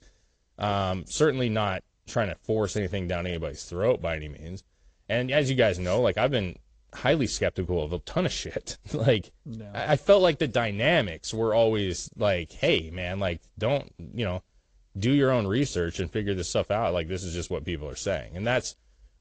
um certainly not trying to force anything down anybody's throat by any means and as you guys know like i've been highly skeptical of a ton of shit like no. I-, I felt like the dynamics were always like hey man like don't you know do your own research and figure this stuff out like this is just what people are saying and that's